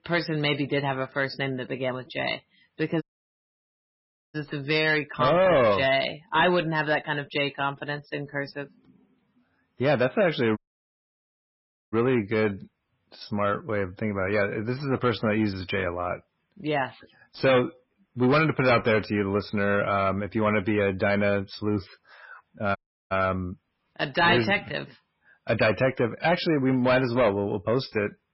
person maybe did have a first name that began with J. Because it's a very confident oh. J. I wouldn't have that kind of J confidence in cursive. Yeah, that's actually a really good, smart way of thinking about it. Yeah, this is a person that uses J a lot. Yeah. So we wanted to put it out there to you, the listener, um, if you want to be a Dinah sleuth. Um, a detective. A detective. Actually, we might as well. well. We'll post it